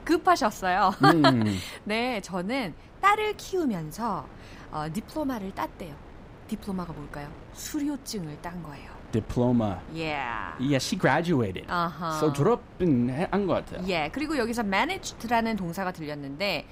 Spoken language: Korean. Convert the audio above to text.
급하셨어요. 음. 네, 저는 딸을 키우면서 어 디플로마를 땄대요. 디플로마가 뭘까요? 수료증을 딴 거예요. 디플로마. 예. 예, she graduated. 어허. Uh-huh. 그졸업한것 so 같아요. 예, yeah. 그리고 여기서 managed라는 동사가 들렸는데